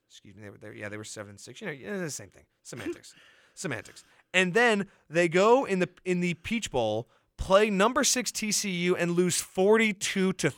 Excuse me. They were yeah, they were seven and six. You know, it's the same thing. Semantics, semantics. And then they go in the in the Peach Bowl, play number six TCU, and lose forty two to